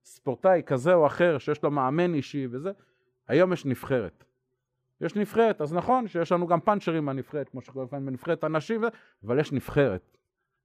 ספורטאי כזה או אחר, שיש לו מאמן אישי וזה, היום יש נבחרת. יש נבחרת, אז נכון שיש לנו גם פאנצ'רים מהנבחרת, כמו שקוראים לפעמים בנבחרת הנשים, אבל יש נבחרת.